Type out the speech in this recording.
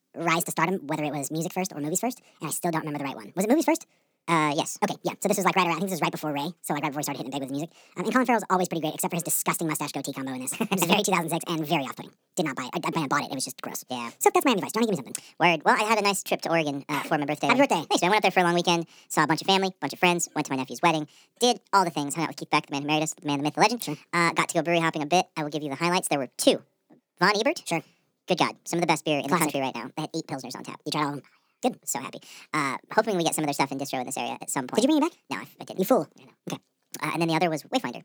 rise to stardom, whether it was music first or movies first, and I still don't remember the right one. Was it movies first? Uh, yes. Okay. Yeah. So this was like right around, I think this was right before Ray. So like right before he started hitting it big with his music. Um, and Colin Farrell's always pretty great except for his disgusting mustache goatee combo in this it was very 2006 and very off-putting did not buy it. I, I bought it. It was just gross. Yeah. So if that's Miami Vice. Johnny, give me something. Word. Well, I had a nice trip to Oregon, uh, for my birthday. Happy up, birthday. Thanks, man. I went up there for a long weekend, saw a bunch of family, bunch of friends, went to my nephew's wedding, did all the things hung out with Keith Beck the man who married us the man the myth the legend sure. uh got to go brewery hopping a bit i will give you the highlights there were two von ebert sure good god some of the best beer in Classic. the country right now they had eight pilsners on tap you tried all of them oh, yeah. good so happy uh hoping we get some of their stuff in distro in this area at some point did you bring any back no i, f- I didn't you fool i know okay uh, and then the other was Wayfinder.